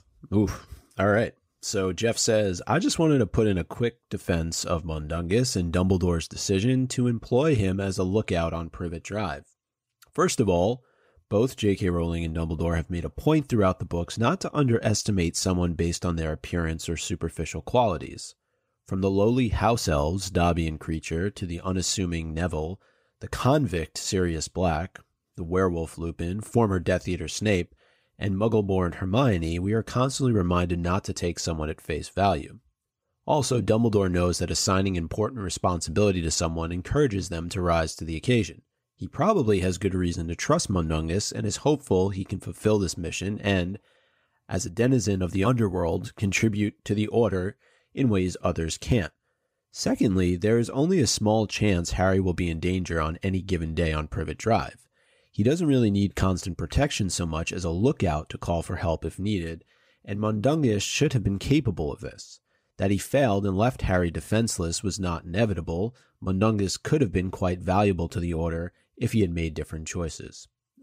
Oof. All right so jeff says i just wanted to put in a quick defense of mundungus and dumbledore's decision to employ him as a lookout on privet drive first of all both jk rowling and dumbledore have made a point throughout the books not to underestimate someone based on their appearance or superficial qualities from the lowly house elves dobby and creature to the unassuming neville the convict sirius black the werewolf lupin former death eater snape and Muggle-born Hermione, we are constantly reminded not to take someone at face value. Also, Dumbledore knows that assigning important responsibility to someone encourages them to rise to the occasion. He probably has good reason to trust Mundungus and is hopeful he can fulfill this mission and, as a denizen of the underworld, contribute to the order in ways others can't. Secondly, there is only a small chance Harry will be in danger on any given day on Privet Drive he doesn't really need constant protection so much as a lookout to call for help if needed, and mundungus should have been capable of this. that he failed and left harry defenseless was not inevitable. mundungus could have been quite valuable to the order if he had made different choices.